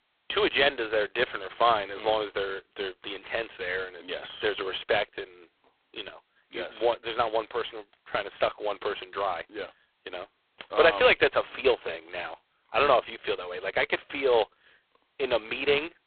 Two agendas that are different are fine as mm. long as they're they're the intent's there and it's yes. there's a respect and you know yes. you want, there's not one person trying to suck one person dry yeah you know but uh-huh. I feel like that's a feel thing now I don't know if you feel that way like I could feel in a meeting